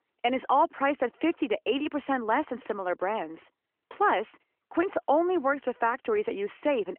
And is all priced at 50 to 80% less than similar brands. Plus, Quince only works with factories that use safe and